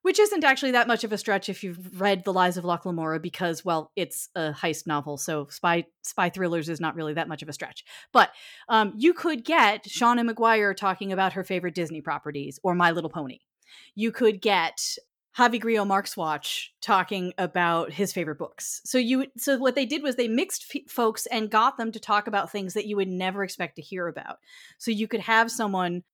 which isn't actually that much of a stretch if you've read *The Lies of loch Lamora*, because well, it's a heist novel, so spy spy thrillers is not really that much of a stretch. But um you could get Shauna Maguire talking about her favorite Disney properties or *My Little Pony*. You could get. Javi Grio Markswatch talking about his favorite books. So you, so what they did was they mixed f- folks and got them to talk about things that you would never expect to hear about. So you could have someone